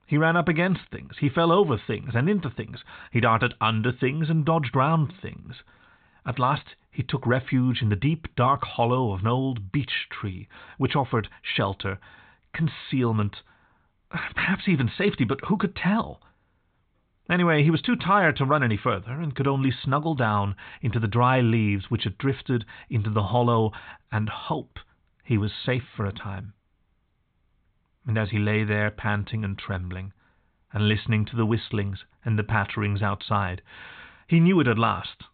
He ran up against things, he fell over things and into things, he darted under things and dodged round things. At last he took refuge in the deep, dark hollow of an old beech tree, which offered shelter, concealment, perhaps even safety, but who could tell? Anyway, he was too tired to run any further and could only snuggle down into the dry leaves which had drifted into the hollow and hope he was safe for a time. And as he lay there panting and trembling, and listening to the whistlings and the patterings outside, he knew it at last,